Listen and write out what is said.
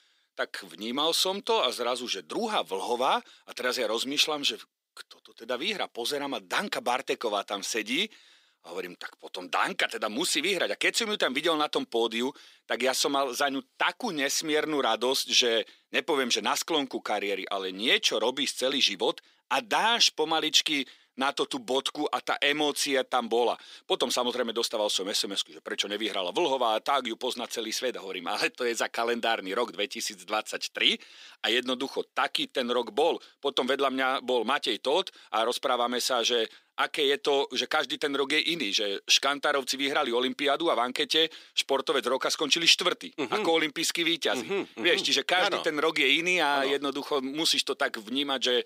tak vnímal som to a zrazu, že druhá vlhová a teraz ja rozmýšľam, že kto to teda vyhrá, pozerám a Danka Barteková tam sedí a hovorím, tak potom Danka teda musí vyhrať a keď som ju tam videl na tom pódiu, tak ja som mal za ňu takú nesmiernu radosť, že nepoviem, že na sklonku kariéry, ale niečo robíš celý život a dáš pomaličky na to tú bodku a tá emócia tam bola. Potom samozrejme dostával som sms že prečo nevyhrala Vlhová, a tak ju pozná celý svet a hovorím, ale to je za kalendárny rok 2023 a jednoducho taký ten rok bol. Potom vedľa mňa bol Matej Tóth a rozprávame sa, že aké je to, že každý ten rok je iný, že Škantárovci vyhrali Olympiádu a v ankete športovec roka skončili štvrtý uh-huh. ako olimpijský víťaz. Uh-huh. Vieš uh-huh. že každý ano. ten rok je iný a ano. jednoducho musíš to tak vnímať, že